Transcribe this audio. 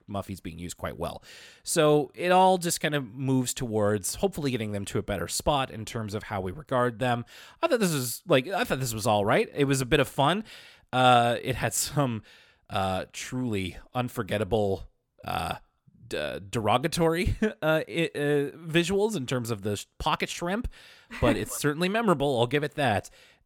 Muffy's being used quite well. So it all just kind of moves towards hopefully getting them to a better spot in terms of how we regard them. I thought this was like I thought this was all right. It was a bit of fun. Uh, it had some uh, truly unforgettable uh, de- derogatory uh, I- uh, visuals in terms of the sh- pocket shrimp, but it's certainly memorable. I'll give it that.